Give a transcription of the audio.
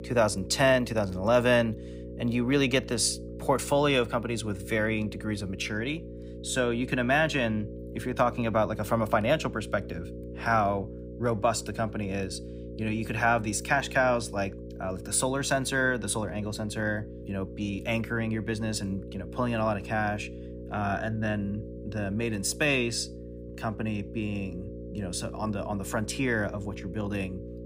2011 and you really get this portfolio of companies with varying degrees of maturity so you can imagine if you're talking about like a, from a financial perspective how robust the company is you know you could have these cash cows like uh, like the solar sensor the solar angle sensor you know be anchoring your business and you know pulling in a lot of cash uh, and then the made in space company being you know so on the on the frontier of what you're building